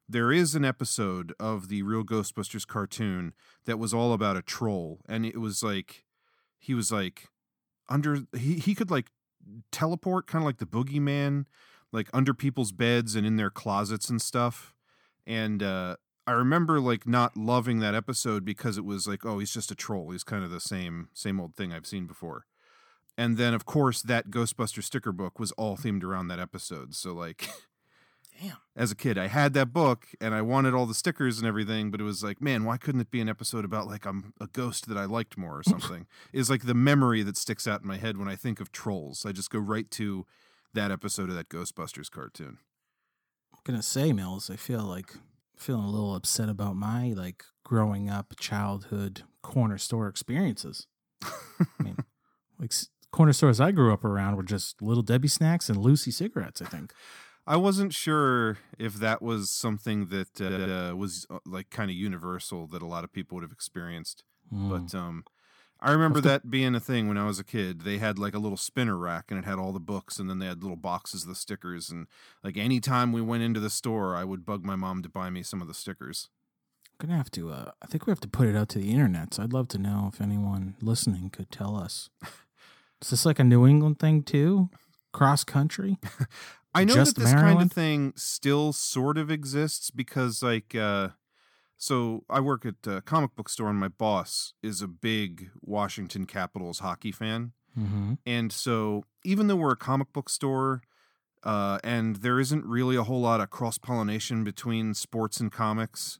there is an episode of the real ghostbusters cartoon that was all about a troll and it was like he was like under he he could like teleport kind of like the boogeyman like under people's beds and in their closets and stuff, and uh, I remember like not loving that episode because it was like, oh, he's just a troll. He's kind of the same same old thing I've seen before. And then of course that Ghostbuster sticker book was all themed around that episode. So like, damn. As a kid, I had that book and I wanted all the stickers and everything. But it was like, man, why couldn't it be an episode about like I'm a ghost that I liked more or something? Is like the memory that sticks out in my head when I think of trolls. I just go right to that episode of that ghostbusters cartoon i'm gonna say mills i feel like feeling a little upset about my like growing up childhood corner store experiences i mean like corner stores i grew up around were just little debbie snacks and lucy cigarettes i think i wasn't sure if that was something that uh was uh, like kind of universal that a lot of people would have experienced mm. but um I remember I the, that being a thing when I was a kid. They had like a little spinner rack and it had all the books and then they had little boxes of the stickers and like any time we went into the store I would bug my mom to buy me some of the stickers. Gonna have to uh I think we have to put it out to the internet so I'd love to know if anyone listening could tell us. Is this like a New England thing too? Cross country? to I know that this Maryland? kind of thing still sort of exists because like uh so, I work at a comic book store, and my boss is a big Washington Capitals hockey fan. Mm-hmm. And so, even though we're a comic book store uh, and there isn't really a whole lot of cross pollination between sports and comics,